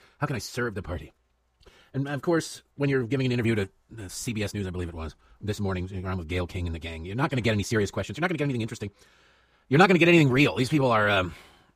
how can i serve the party. And of course, when you're giving an interview to CBS News, I believe it was, this morning, you're around with Gail King and the gang, you're not going to get any serious questions. You're not going to get anything interesting. You're not going to get anything real. These people are, um,